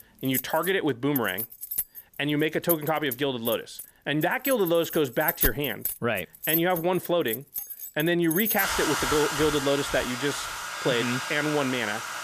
and you target it with Boomerang, and you make a token copy of Gilded Lotus. And that Gilded Lotus goes back to your hand. Right. And you have one floating, and then you recast it with the Gilded Lotus that you just. Played, mm-hmm. And one mana,